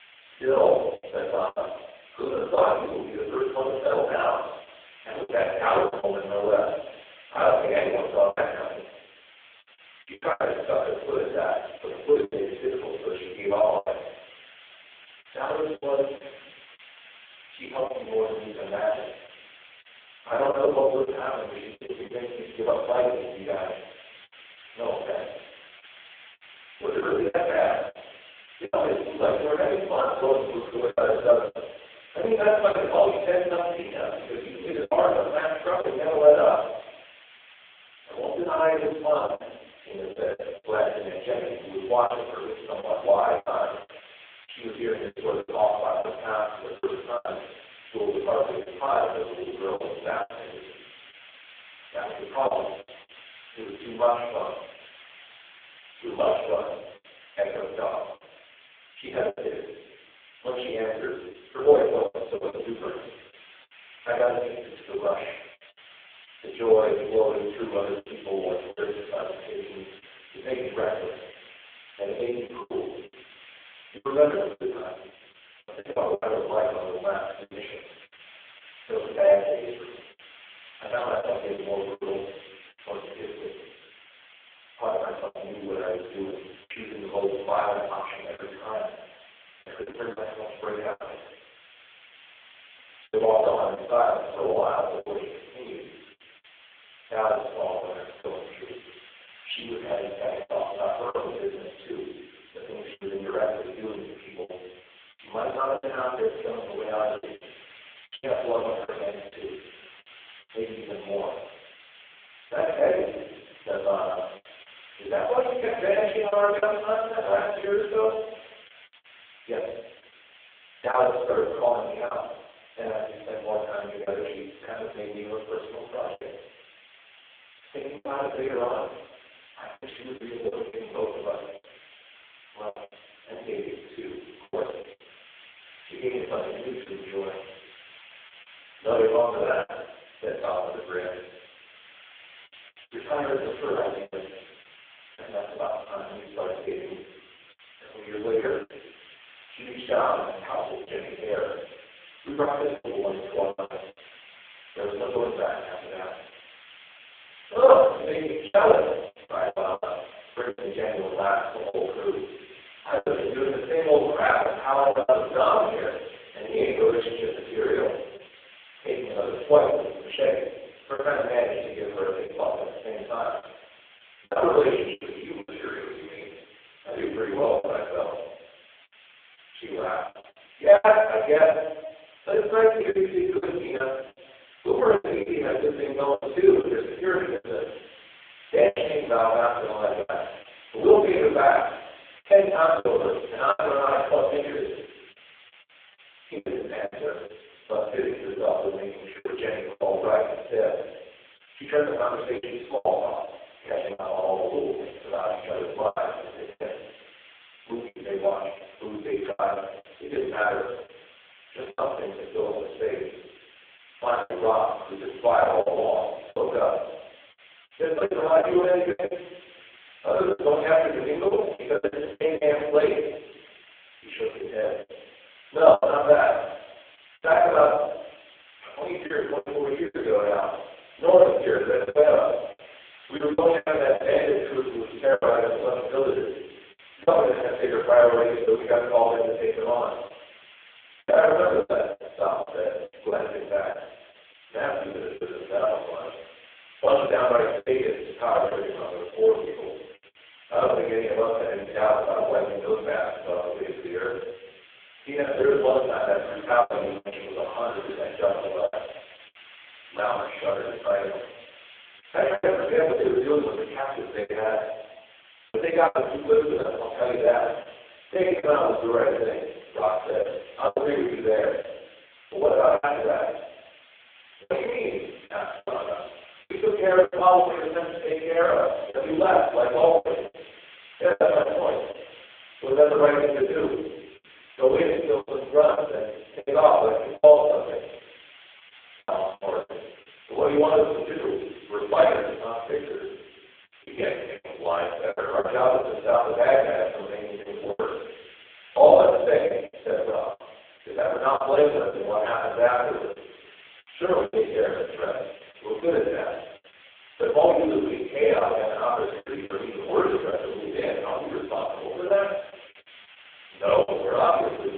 Still, said Launa, who'd have thought you would be the first one to settle down? And with that Dallas woman, no less. I don't think anyone saw that coming. She tried to scuff her foot at that, but the footing made it difficult, so she gave up on it. Dallas was. She helped me more than you can imagine. I don't know what would have happened if she didn't convince me to give up fighting with you guys. No offense. Was it really that bad? It always seemed like you were having fun blowing Mooks away by the dozen. I mean, that's why they called you Ten Ton Tina, because you hit as hard as a Mack truck and never let up. I won't deny it was fun, Tina said, glancing at Jenny, who was watching her with somewhat wide eyes. She was hearing this sort of talk about her past for the first time, so it was hardly a surprise that the little girl was fascinated. That was the problem. It was too much fun. Too much fun? echoed Dom. She hesitated. When she answered, her voice wasn't so exuberant. I got addicted to the rush the joy of blowing through other people and the risks i was taking it made me reckless and it made me cruel you remember the good times but think about what i was like on those last few missions those were bad days for me i found myself getting more brutal more sadistic a part of myself knew what i was doing choosing the most violent option every time but i couldn't bring myself to break out of it they walked on in silence for a while before she continued Dallas saw what I was going through. She was having second thoughts about her own business too, the things she was indirectly doing to people. She might not have been out there killing the way I did, but she had blood on her hands too. Maybe even more. "That's heavy," said Launa. "Is that why you kept vanishing on our downtime that last year or so?" "Yep." Dallas started calling me out, and as we spent more time together, she kind of made me her personal project. Thinking about it later on, I think she was rehabilitating both of us. Well, and dating, too, of course. She gave me something new to enjoy. Nothing wrong with that, said Dom with a grin. Retiring was her idea, and that's about the time we started dating. A couple of years later, she reached down and tousled Jenny's hair. We brought this little one into our lives. There was no going back after that. "ugh you make me jealous," cried launa bringing a genuine laugh to the whole crew "i've just been doing the same old crap and palling around with dom here and he ain't relationship material" taking another swipe with his machete her friend managed to give her a hip bump at the same time "not relationship with you material you mean i do pretty well for myself" she laughed "yeah i guess but it's nice to hear you did good tina" boomer and azizi had a good thing going too with their security business damn shame val got to them like that but we'll pay her back ten times over an eye for an eye plus interest. tina didn't answer but busied herself with making sure jenny was all right instead she turned the conversation to small talk catching up on all the little things about each other's lives that they missed movies they watched food they tried it didn't matter just something to fill up the space. Finally, Rock, who'd been quiet all along, spoke up. This place remind you of anything other than going after Domingo? Because it's the same damn place. He shook his head. No, not that. Back about 23 or 24 years ago now, north of here in Venezuela, we were going after that bandit troop who was terrorizing a bunch of villages. Government had bigger priorities, so we got called in to take them on. "Yeah, I remember that," Dom said, glancing back nasty bit of business that one was bunch of downright sadists power tripping on those poor people i don't think any of us had any doubts about wiping those bastards off the face of the earth tina there's one time that brutality you mentioned was a hundred per cent justified. launa shuddered beside him i try to forget what they were doing with the captives they had what they got was too good for them i'll tell you that taking them out was the right thing rock said i'll agree with you there but what about after that. What do you mean? asked Launa. We took care of the problem we were sent to take care of, then we left, like always. Yeah, that's my point. Was that the right thing to do? Go in, kill some grunts, then take off like we solved something. Dom snorted. What do you want us to do? We're fighters, not fixers. We can't make anyone's lives better. Our job is to stop the bad guys from making things worse. All I'm saying, said Rock, is that we're not blameless in what happens afterwards. Sure, we take care of the threat. We're good at that. But if all we do is leave chaos and an opportunity for an even worse threat to move in, aren't we responsible for that? No, we're obviously